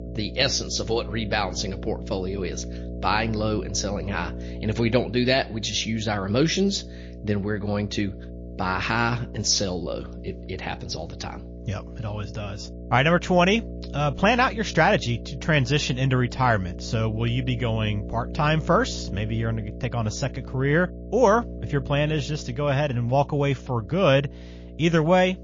the essence of what rebalancing a portfolio is buying low and selling high. And if we don't do that, we just use our emotions, then we're going to buy high and sell low. It, it happens all the time. Yep, it always does. All right, number 20, uh, plan out your strategy to transition into retirement. So, will you be going part time first? Maybe you're going to take on a second career. Or if your plan is just to go ahead and walk away for good, either way,